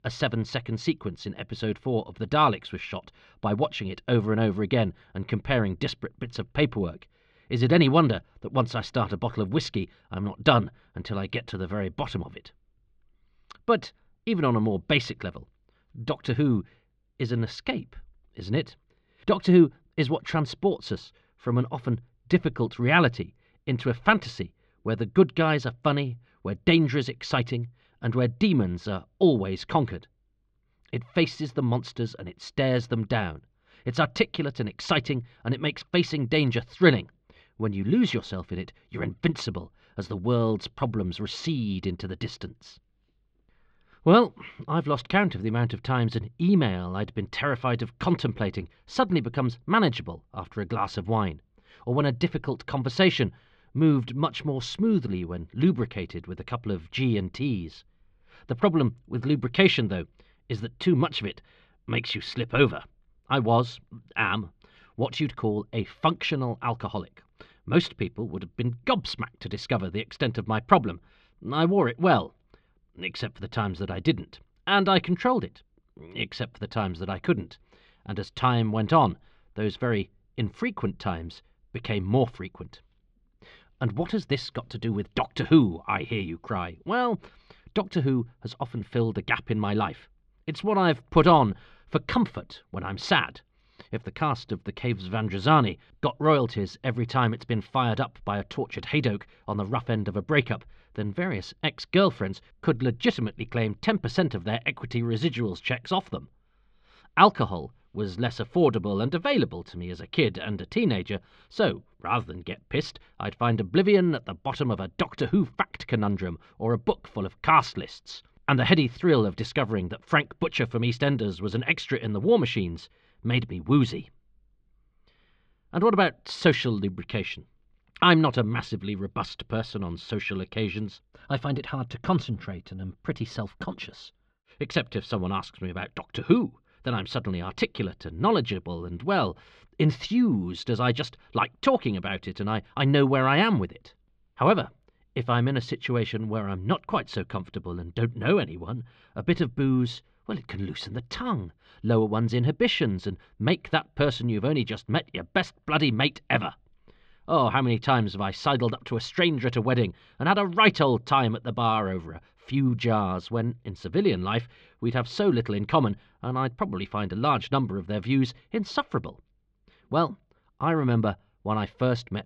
a 7-second sequence in episode 4 of The Daleks was shot by watching it over and over again and comparing disparate bits of paperwork. Is it any wonder that once I start a bottle of whisky I'm not done until I get to the very bottom of it. But even on a more basic level, Doctor Who is an escape, isn't it? Doctor Who is what transports us from an often difficult reality into a fantasy where the good guys are funny where danger is exciting and where demons are always conquered. It faces the monsters and it stares them down. It's articulate and exciting and it makes facing danger thrilling. When you lose yourself in it, you're invincible as the world's problems recede into the distance. Well, I've lost count of the amount of times an email I'd been terrified of contemplating suddenly becomes manageable after a glass of wine, or when a difficult conversation, Moved much more smoothly when lubricated with a couple of G and T's. The problem with lubrication, though, is that too much of it makes you slip over. I was, am, what you'd call a functional alcoholic. Most people would have been gobsmacked to discover the extent of my problem. I wore it well, except for the times that I didn't, and I controlled it, except for the times that I couldn't. And as time went on, those very infrequent times became more frequent. And what has this got to do with Doctor Who? I hear you cry. Well, Doctor Who has often filled a gap in my life. It's what I've put on for comfort when I'm sad. If the cast of The Caves Vandrazani got royalties every time it's been fired up by a tortured haydock on the rough end of a breakup, then various ex girlfriends could legitimately claim 10% of their equity residuals checks off them. Alcohol. Was less affordable and available to me as a kid and a teenager, so rather than get pissed, I'd find oblivion at the bottom of a Doctor Who fact conundrum or a book full of cast lists. And the heady thrill of discovering that Frank Butcher from EastEnders was an extra in the war machines made me woozy. And what about social lubrication? I'm not a massively robust person on social occasions. I find it hard to concentrate and am pretty self conscious. Except if someone asks me about Doctor Who. Then I'm suddenly articulate and knowledgeable and, well, enthused as I just like talking about it and I, I know where I am with it. However, if I'm in a situation where I'm not quite so comfortable and don't know anyone, a bit of booze, well, it can loosen the tongue, lower one's inhibitions, and make that person you've only just met your best bloody mate ever. Oh, how many times have I sidled up to a stranger at a wedding and had a right old time at the bar over a few jars when, in civilian life, we'd have so little in common and I'd probably find a large number of their views insufferable. Well, I remember when I first